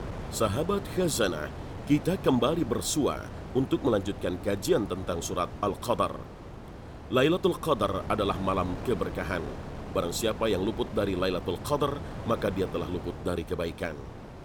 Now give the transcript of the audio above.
Sahabat khazanah, kita kembali bersua untuk melanjutkan kajian tentang surat Al-Qadr. Lailatul Qadr adalah malam keberkahan. Barang siapa yang luput dari Lailatul Qadr, maka dia telah luput dari kebaikan.